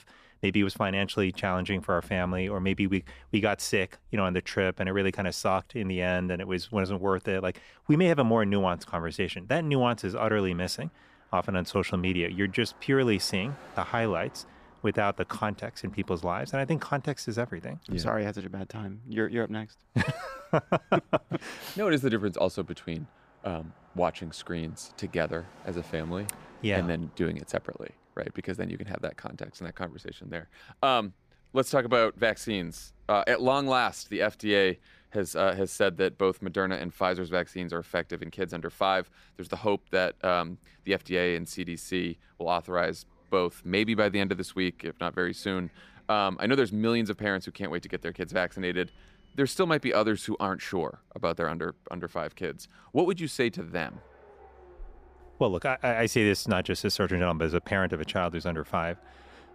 Maybe it was financially challenging for our family or maybe we we got sick, you know, on the trip and it really kind of sucked in the end and it was, wasn't worth it. Like we may have a more nuanced conversation. That nuance is utterly missing often on social media. You're just purely seeing the highlights. Without the context in people's lives. And I think context is everything. Yeah. Sorry, I had such a bad time. You're, you're up next. no, it is the difference also between um, watching screens together as a family yeah. and then doing it separately, right? Because then you can have that context and that conversation there. Um, let's talk about vaccines. Uh, at long last, the FDA has, uh, has said that both Moderna and Pfizer's vaccines are effective in kids under five. There's the hope that um, the FDA and CDC will authorize. Both, maybe by the end of this week, if not very soon. Um, I know there's millions of parents who can't wait to get their kids vaccinated. There still might be others who aren't sure about their under under five kids. What would you say to them? Well, look, I, I say this not just as surgeon general, but as a parent of a child who's under five.